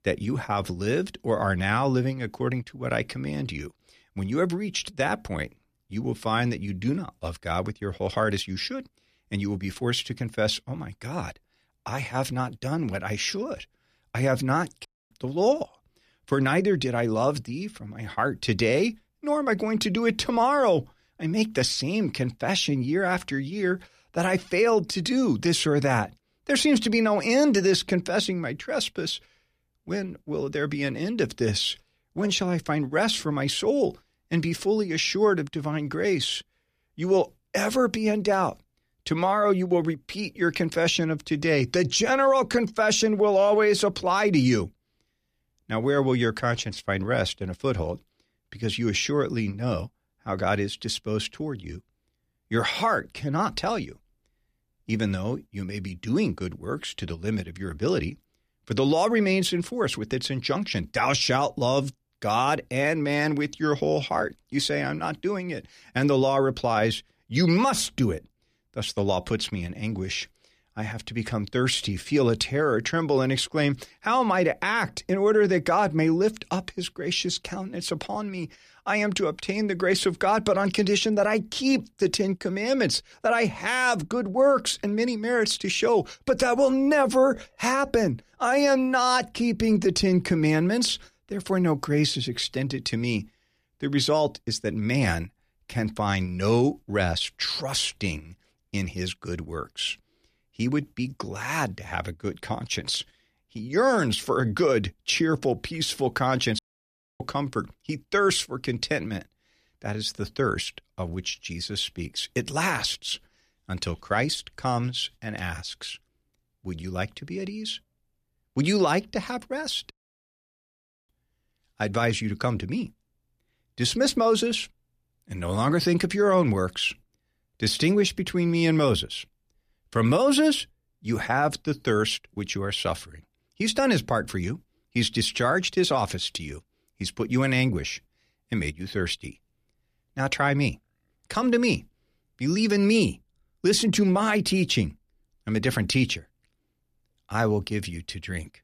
that you have lived or are now living according to what I command you. When you have reached that point, you will find that you do not love God with your whole heart as you should. And you will be forced to confess, Oh my God, I have not done what I should. I have not kept the law. For neither did I love thee from my heart today, nor am I going to do it tomorrow. I make the same confession year after year that I failed to do this or that. There seems to be no end to this confessing my trespass. When will there be an end of this? When shall I find rest for my soul and be fully assured of divine grace? You will ever be in doubt. Tomorrow you will repeat your confession of today. The general confession will always apply to you. Now, where will your conscience find rest and a foothold? Because you assuredly know how God is disposed toward you. Your heart cannot tell you, even though you may be doing good works to the limit of your ability. For the law remains in force with its injunction, Thou shalt love God and man with your whole heart. You say, I'm not doing it. And the law replies, You must do it. Thus, the law puts me in anguish. I have to become thirsty, feel a terror, tremble, and exclaim, How am I to act in order that God may lift up his gracious countenance upon me? I am to obtain the grace of God, but on condition that I keep the Ten Commandments, that I have good works and many merits to show, but that will never happen. I am not keeping the Ten Commandments. Therefore, no grace is extended to me. The result is that man can find no rest trusting in his good works. He would be glad to have a good conscience. He yearns for a good, cheerful, peaceful conscience real comfort. He thirsts for contentment. That is the thirst of which Jesus speaks. It lasts until Christ comes and asks Would you like to be at ease? Would you like to have rest I advise you to come to me. Dismiss Moses and no longer think of your own works. Distinguish between me and Moses. From Moses, you have the thirst which you are suffering. He's done his part for you, he's discharged his office to you, he's put you in anguish, and made you thirsty. Now try me. Come to me, believe in me, listen to my teaching. I'm a different teacher. I will give you to drink